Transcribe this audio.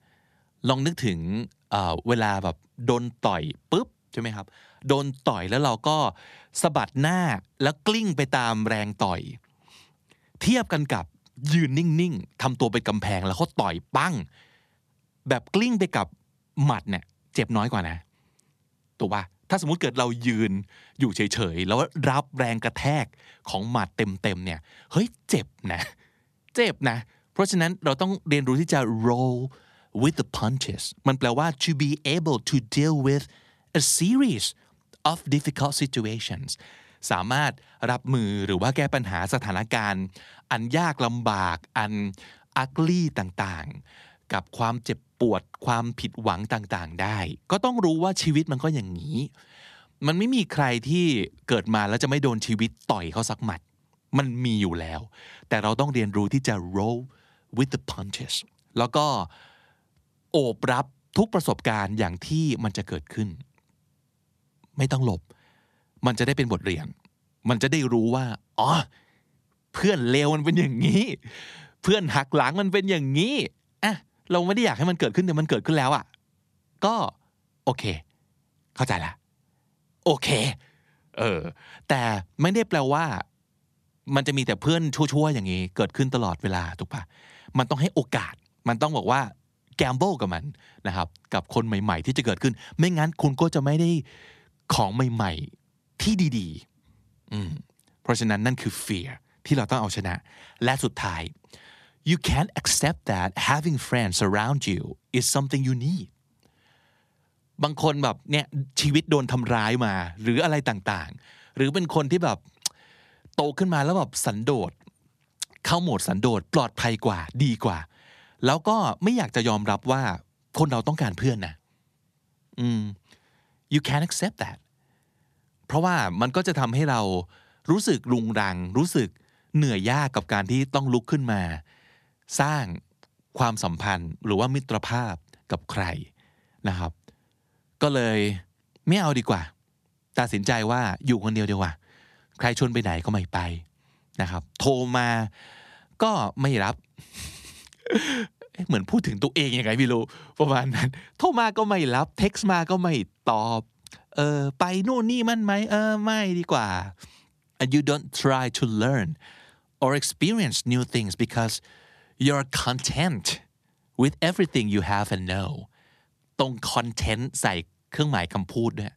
ลองนึกถึงเ,เวลาแบบโดนต่อยปุ๊บใช่ไหมครับโดนต่อยแล้วเราก็สะบัดหน้าแล้วกลิ้งไปตามแรงต่อยเทียบกันกับยืนนิ่งๆทำตัวเป็นกำแพงแล้วเขาต่อยปั้งแบบกลิ้งไปกับหมัดเนะี่ยเจ็บน้อยกว่านะู่ถ้าสมมุติเกิดเรายืนอยู่เฉยๆแล้วรับแรงกระแทกของหมัดเต็มๆเนี่ยเฮ้ยเจ็บนะเจ็บนะเพราะฉะนั้นเราต้องเรียนรู้ที่จะ roll with the punches มันแปลว่า to be able to deal with a series of difficult situations สามารถรับมือหรือว่าแก้ปัญหาสถานาการณ์อันยากลำบากอันอักลีต่างๆกับความเจ็บปวดความผิดหวังต่างๆได้ก็ต้องรู้ว่าชีวิตมันก็อย่างนี้มันไม่มีใครที่เกิดมาแล้วจะไม่โดนชีวิตต่อยเขาสักหมัดมันมีอยู่แล้วแต่เราต้องเรียนรู้ที่จะ roll with the punches แล้วก็โอบรับทุกประสบการณ์อย่างที่มันจะเกิดขึ้นไม่ต้องหลบมันจะได้เป็นบทเรียนมันจะได้รู้ว่าอ๋อเพื่อนเลวมันเป็นอย่างนี้เพื่อนหักหลังมันเป็นอย่างนี้เราไม่ได้อยากให้มันเกิดขึ้นแต่มันเกิดขึ้นแล้วอ่ะก็โอเคเข้าใจละโอเคเออแต่ไม่ได้แปลว่ามันจะมีแต่เพื่อนชั่วๆอย่างนี้เกิดขึ้นตลอดเวลาถูกปะมันต้องให้โอกาสมันต้องบอกว่าแกมโบกับมันนะครับกับคนใหม่ๆที่จะเกิดขึ้นไม่งั้นคุณก็จะไม่ได้ของใหม่ๆที่ดีๆอืมเพราะฉะนั้นนั่นคือ f ฟ a r ที่เราต้องเอาชนะและสุดท้าย You can't accept that having friends around you is something you need. บางคนแบบเนี่ยชีวิตโดนทำร้ายมาหรืออะไรต่างๆหรือเป็นคนที่แบบโตขึ้นมาแล้วแบบสันโดษเข้าโหมดสันโดษปลอดภัยกว่าดีกว่าแล้วก็ไม่อยากจะยอมรับว่าคนเราต้องการเพื่อนนะอืม You can't accept that เพราะว่ามันก็จะทำให้เรารู้สึกรุงรังรู้สึกเหนื่อยยากกับการที่ต้องลุกขึ้นมาสร้างความสัมพันธ์หรือว่ามิตรภาพกับใครนะครับก็เลยไม่เอาดีกว่าตัดสินใจว่าอยู่คนเดียวเดีกยว่าใครชวนไปไหนก็ไม่ไปนะครับโทรมาก็ไม่รับเหมือนพูดถึงตัวเองอยังไงพี่รู้ประาณนั้นโทรมาก็ไม่รับเท็กซ์มาก็ไม่ตอบเออไปโน่นนี่มั่นไหมเออไม่ดีกว่า and you don't try to learn or experience new things because y o u r content with everything you have and know ตรง content ใส่เครื่องหมายคำพูดนะ